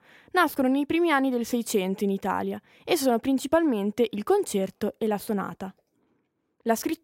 nascono nei primi anni del Seicento in Italia e sono principalmente il concerto e la sonata. La